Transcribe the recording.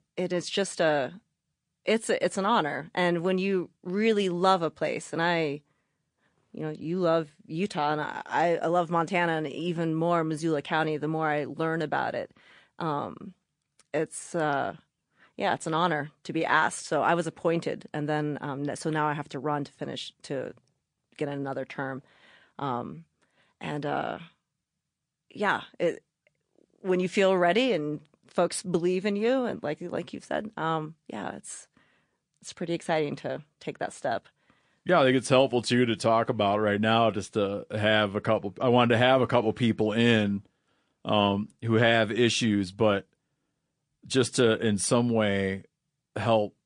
it is just a it's a, it's an honor. And when you really love a place, and I, you know, you love Utah, and I, I love Montana, and even more Missoula County. The more I learn about it, um, it's uh, yeah, it's an honor to be asked. So I was appointed, and then um, so now I have to run to finish to. Get another term, um, and uh, yeah, it, when you feel ready and folks believe in you, and like like you've said, um, yeah, it's it's pretty exciting to take that step. Yeah, I think it's helpful to you to talk about right now, just to have a couple. I wanted to have a couple people in um, who have issues, but just to in some way help.